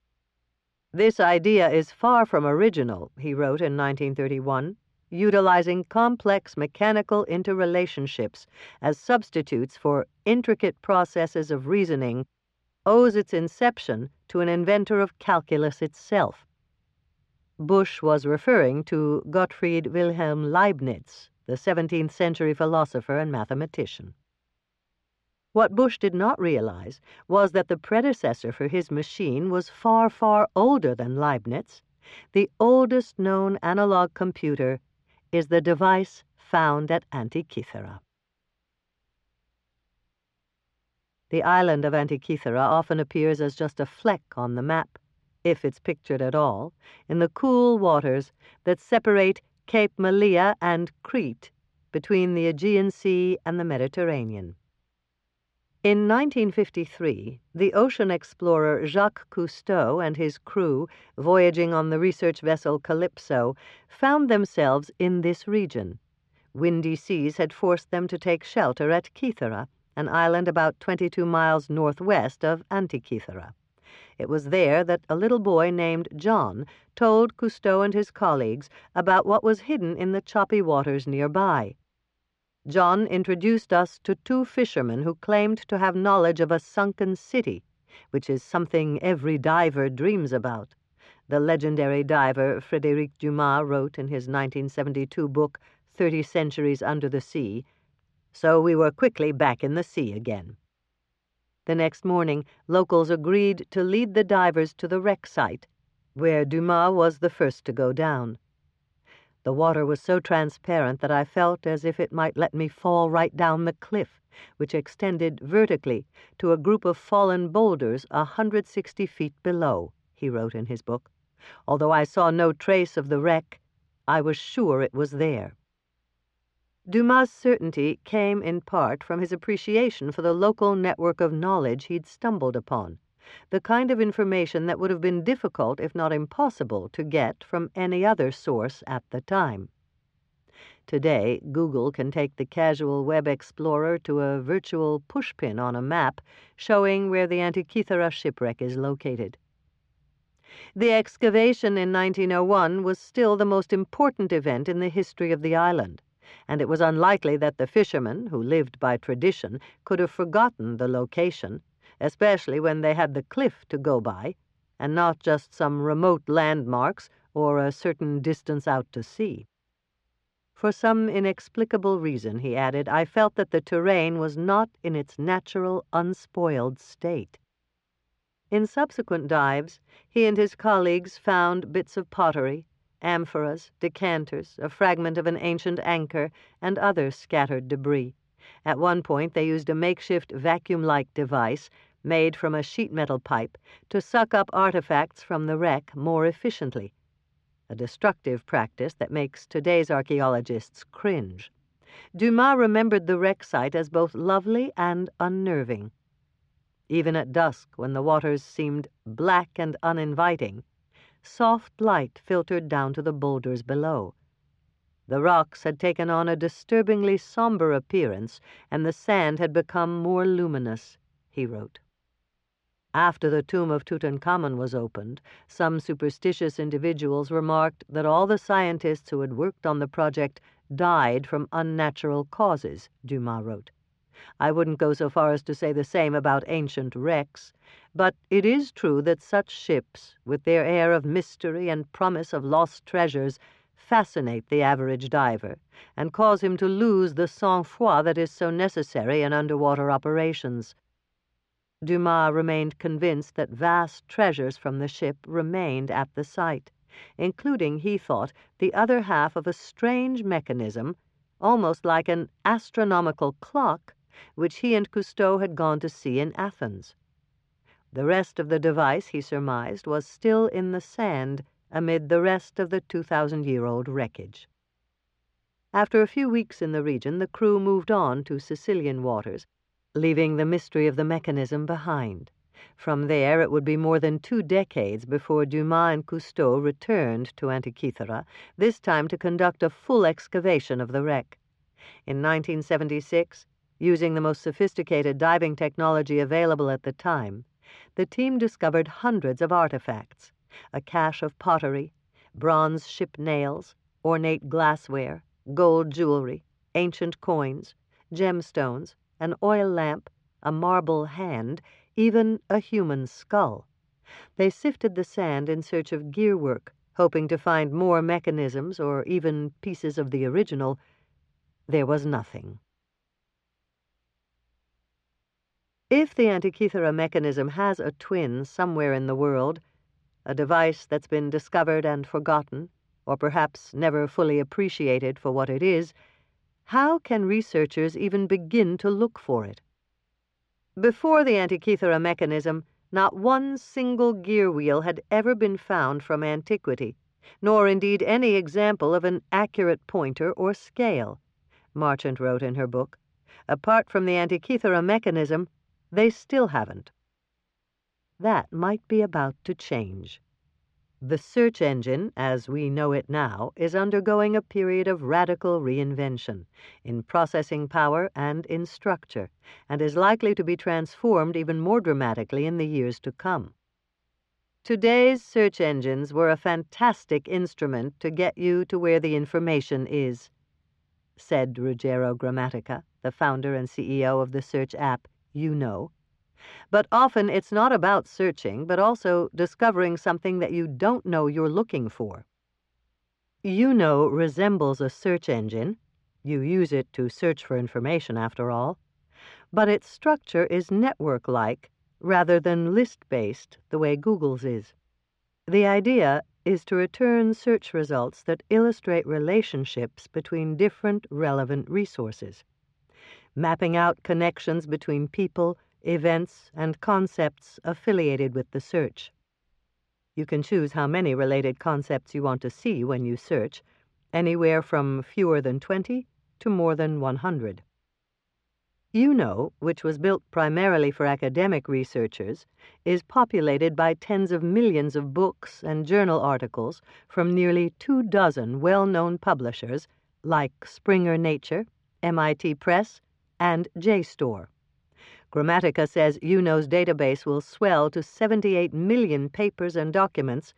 This idea is far from original. He wrote in 1931, utilizing complex mechanical interrelationships as substitutes for intricate processes of reasoning, owes its inception to an inventor of calculus itself. Bush was referring to Gottfried Wilhelm Leibniz. The 17th century philosopher and mathematician. What Bush did not realize was that the predecessor for his machine was far, far older than Leibniz. The oldest known analog computer is the device found at Antikythera. The island of Antikythera often appears as just a fleck on the map, if it's pictured at all, in the cool waters that separate. Cape Malia and Crete, between the Aegean Sea and the Mediterranean, in 1953, the ocean explorer Jacques Cousteau and his crew, voyaging on the research vessel Calypso, found themselves in this region. Windy seas had forced them to take shelter at Kithera, an island about 22 miles northwest of Antikythera. It was there that a little boy named John told Cousteau and his colleagues about what was hidden in the choppy waters nearby. John introduced us to two fishermen who claimed to have knowledge of a sunken city, which is something every diver dreams about. The legendary diver Frederic Dumas wrote in his 1972 book, Thirty Centuries Under the Sea. So we were quickly back in the sea again. The next morning, locals agreed to lead the divers to the wreck site, where Dumas was the first to go down. The water was so transparent that I felt as if it might let me fall right down the cliff, which extended vertically to a group of fallen boulders a hundred sixty feet below, he wrote in his book. Although I saw no trace of the wreck, I was sure it was there. Dumas' certainty came in part from his appreciation for the local network of knowledge he'd stumbled upon, the kind of information that would have been difficult, if not impossible, to get from any other source at the time. Today, Google can take the casual web explorer to a virtual pushpin on a map showing where the Antikythera shipwreck is located. The excavation in 1901 was still the most important event in the history of the island. And it was unlikely that the fishermen who lived by tradition could have forgotten the location, especially when they had the cliff to go by and not just some remote landmarks or a certain distance out to sea. For some inexplicable reason, he added, I felt that the terrain was not in its natural unspoiled state. In subsequent dives, he and his colleagues found bits of pottery. Amphoras, decanters, a fragment of an ancient anchor, and other scattered debris. At one point, they used a makeshift vacuum like device made from a sheet metal pipe to suck up artifacts from the wreck more efficiently a destructive practice that makes today's archaeologists cringe. Dumas remembered the wreck site as both lovely and unnerving. Even at dusk, when the waters seemed black and uninviting, Soft light filtered down to the boulders below. The rocks had taken on a disturbingly somber appearance and the sand had become more luminous, he wrote. After the tomb of Tutankhamun was opened, some superstitious individuals remarked that all the scientists who had worked on the project died from unnatural causes, Dumas wrote. I wouldn't go so far as to say the same about ancient wrecks, but it is true that such ships, with their air of mystery and promise of lost treasures, fascinate the average diver and cause him to lose the sang froid that is so necessary in underwater operations. Dumas remained convinced that vast treasures from the ship remained at the site, including, he thought, the other half of a strange mechanism almost like an astronomical clock which he and Cousteau had gone to see in Athens. The rest of the device, he surmised, was still in the sand amid the rest of the two thousand year old wreckage. After a few weeks in the region, the crew moved on to Sicilian waters, leaving the mystery of the mechanism behind. From there, it would be more than two decades before Dumas and Cousteau returned to Antikythera, this time to conduct a full excavation of the wreck. In nineteen seventy six, Using the most sophisticated diving technology available at the time, the team discovered hundreds of artifacts: a cache of pottery, bronze ship nails, ornate glassware, gold jewelry, ancient coins, gemstones, an oil lamp, a marble hand, even a human skull. They sifted the sand in search of gearwork, hoping to find more mechanisms or even pieces of the original. There was nothing. If the Antikythera mechanism has a twin somewhere in the world, a device that's been discovered and forgotten, or perhaps never fully appreciated for what it is, how can researchers even begin to look for it? Before the Antikythera mechanism, not one single gear wheel had ever been found from antiquity, nor indeed any example of an accurate pointer or scale, Marchant wrote in her book. Apart from the Antikythera mechanism, they still haven't. That might be about to change. The search engine, as we know it now, is undergoing a period of radical reinvention, in processing power and in structure, and is likely to be transformed even more dramatically in the years to come. Today's search engines were a fantastic instrument to get you to where the information is," said Ruggero Gramatica, the founder and CEO of the search app. You know. But often it's not about searching, but also discovering something that you don't know you're looking for. You know resembles a search engine. You use it to search for information, after all. But its structure is network-like, rather than list-based, the way Google's is. The idea is to return search results that illustrate relationships between different relevant resources mapping out connections between people events and concepts affiliated with the search you can choose how many related concepts you want to see when you search anywhere from fewer than 20 to more than 100 you know which was built primarily for academic researchers is populated by tens of millions of books and journal articles from nearly two dozen well-known publishers like springer nature MIT Press, and JSTOR. Gramatica says UNO's database will swell to 78 million papers and documents